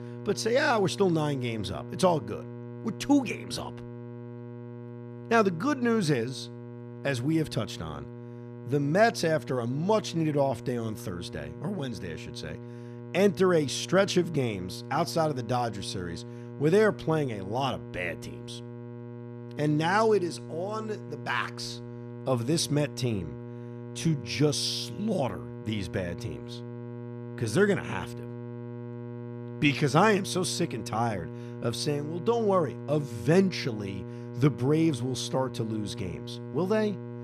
but say yeah, oh, we're still 9 games up. It's all good. We're two games up. Now, the good news is, as we have touched on, the Mets after a much needed off day on Thursday or Wednesday, I should say, Enter a stretch of games outside of the Dodgers series where they are playing a lot of bad teams. And now it is on the backs of this Met team to just slaughter these bad teams because they're going to have to. Because I am so sick and tired of saying, well, don't worry. Eventually, the Braves will start to lose games, will they?